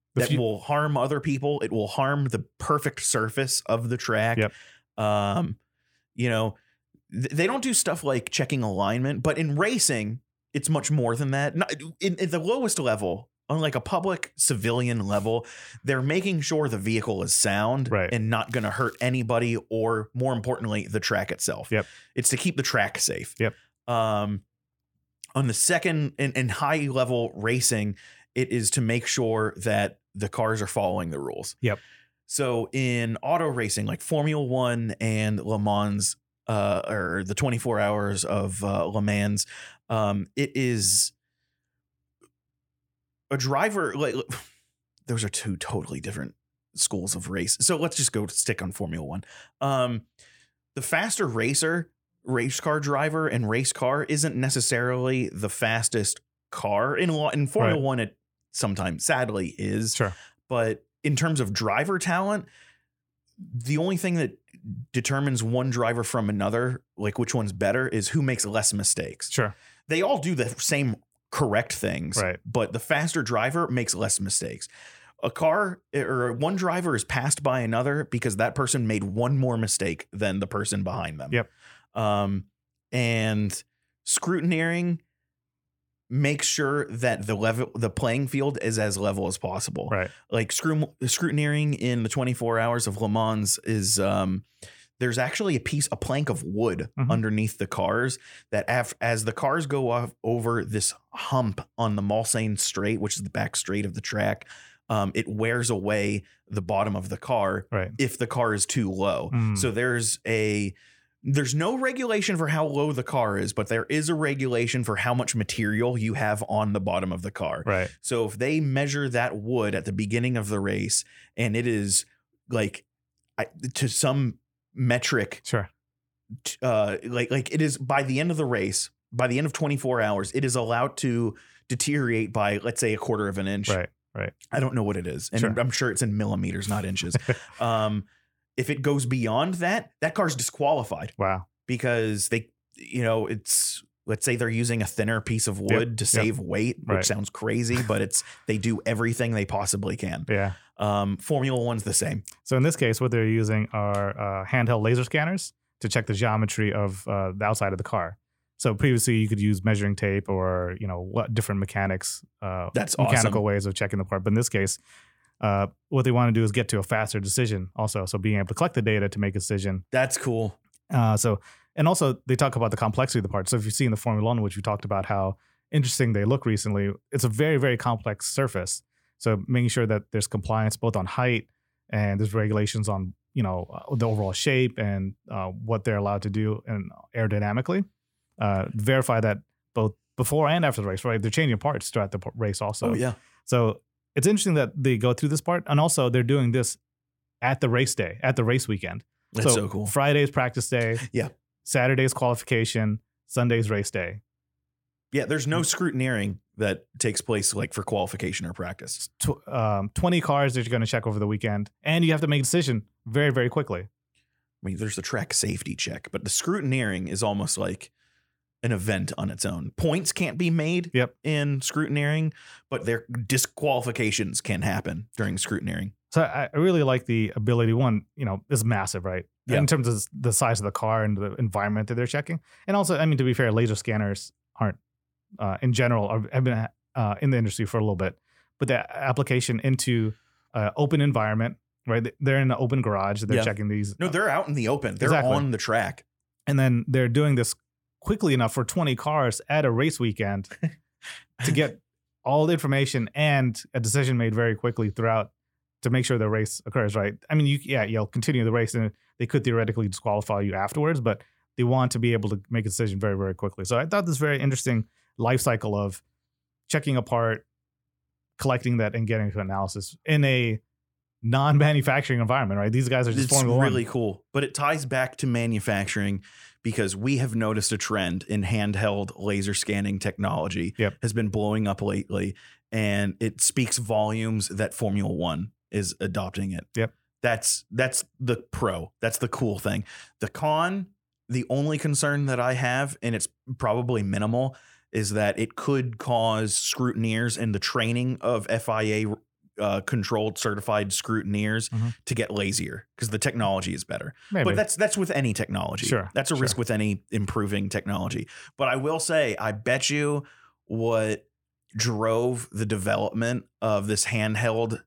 Um, that you- will harm other people. It will harm the perfect surface of the track. Yep. Um, you know, th- they don't do stuff like checking alignment. But in racing, it's much more than that. Not, in, in the lowest level on like a public civilian level they're making sure the vehicle is sound right. and not going to hurt anybody or more importantly the track itself yep it's to keep the track safe yep um, on the second and high level racing it is to make sure that the cars are following the rules yep so in auto racing like formula 1 and le mans uh, or the 24 hours of uh, le mans um, it is a driver, like those, are two totally different schools of race. So let's just go stick on Formula One. Um, the faster racer, race car driver, and race car isn't necessarily the fastest car in a lot. In Formula right. One, it sometimes sadly is. Sure, but in terms of driver talent, the only thing that determines one driver from another, like which one's better, is who makes less mistakes. Sure, they all do the same. Correct things, right. But the faster driver makes less mistakes. A car or one driver is passed by another because that person made one more mistake than the person behind them. Yep. Um, and scrutineering makes sure that the level, the playing field is as level as possible, right? Like scrutineering in the 24 hours of Le Mans is, um, there's actually a piece, a plank of wood mm-hmm. underneath the cars. That af- as the cars go off over this hump on the Malsain Straight, which is the back straight of the track, um, it wears away the bottom of the car. Right. If the car is too low, mm. so there's a there's no regulation for how low the car is, but there is a regulation for how much material you have on the bottom of the car. Right. So if they measure that wood at the beginning of the race and it is like, I, to some metric sure uh like like it is by the end of the race by the end of twenty four hours it is allowed to deteriorate by let's say a quarter of an inch right right I don't know what it is and sure. I'm sure it's in millimeters not inches um if it goes beyond that that car's disqualified wow because they you know it's Let's say they're using a thinner piece of wood yep. to save yep. weight, which right. sounds crazy, but it's they do everything they possibly can. Yeah, um, Formula One's the same. So in this case, what they're using are uh, handheld laser scanners to check the geometry of uh, the outside of the car. So previously, you could use measuring tape or you know what different mechanics—that's uh, awesome. mechanical ways of checking the part. But in this case, uh, what they want to do is get to a faster decision. Also, so being able to collect the data to make a decision—that's cool. Uh, so. And also, they talk about the complexity of the part. So, if you see in the Formula One, which we talked about, how interesting they look recently, it's a very, very complex surface. So, making sure that there's compliance both on height and there's regulations on, you know, the overall shape and uh, what they're allowed to do and aerodynamically, uh, verify that both before and after the race. Right? They're changing parts throughout the race, also. Oh, yeah. So it's interesting that they go through this part, and also they're doing this at the race day, at the race weekend. That's so, so cool. Friday's practice day. yeah. Saturday's qualification, Sunday's race day. Yeah, there's no scrutineering that takes place like for qualification or practice. Tw- um, 20 cars that you're going to check over the weekend, and you have to make a decision very, very quickly. I mean, there's a track safety check, but the scrutineering is almost like an event on its own. Points can't be made yep. in scrutineering, but their disqualifications can happen during scrutineering. So I really like the ability. One, you know, is massive, right? Yeah. In terms of the size of the car and the environment that they're checking, and also, I mean, to be fair, laser scanners aren't, uh, in general, have been uh, in the industry for a little bit, but the application into uh, open environment, right? They're in an the open garage. So they're yeah. checking these. Uh, no, they're out in the open. They're exactly. on the track, and then they're doing this quickly enough for twenty cars at a race weekend to get all the information and a decision made very quickly throughout. To make sure the race occurs, right? I mean, you, yeah, you'll continue the race, and they could theoretically disqualify you afterwards, but they want to be able to make a decision very, very quickly. So I thought this very interesting life cycle of checking apart, collecting that and getting to analysis in a non-manufacturing environment, right? These guys are just it's Formula really one. cool. But it ties back to manufacturing because we have noticed a trend in handheld laser scanning technology yep. has been blowing up lately, and it speaks volumes that Formula One is adopting it. Yep. That's, that's the pro. That's the cool thing. The con, the only concern that I have, and it's probably minimal is that it could cause scrutineers and the training of FIA uh, controlled certified scrutineers mm-hmm. to get lazier because the technology is better, Maybe. but that's, that's with any technology. Sure. That's a sure. risk with any improving technology. But I will say, I bet you what drove the development of this handheld